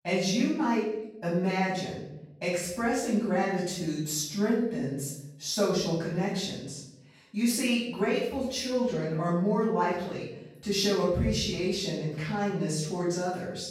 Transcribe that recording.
As you might imagine, expressing gratitude strengthens social connections. You see, grateful children are more likely to show appreciation and kindness towards others,